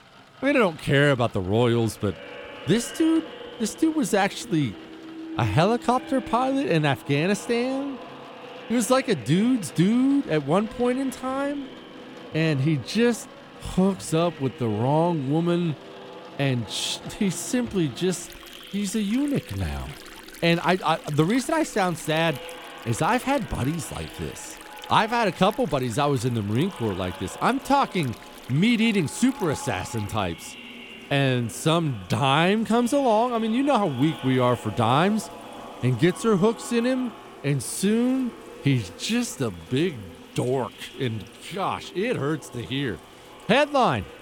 I mean, I don't care about the royals, but this dude—this dude was actually a helicopter pilot in Afghanistan. He was like a dude's dude at one point in time, and he just hooks up with the wrong woman, and he simply just—he's a eunuch now. And I, I, the reason I sound sad is I've had buddies like this. I've had a couple buddies. I was in the Marine Corps like this. I'm talking meat eating super assassin types. And some dime comes along. I mean, you know how weak we are for dimes, and gets her hooks in him. And soon he's just a big dork. And gosh, it hurts to hear. Headline: